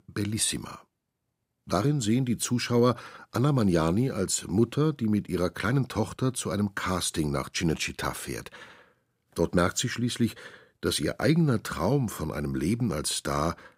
Bellissima. Darin sehen die Zuschauer Anna Magnani als Mutter, die mit ihrer kleinen Tochter zu einem Casting nach Cinecittà fährt. Dort merkt sie schließlich, dass ihr eigener Traum von einem Leben als Star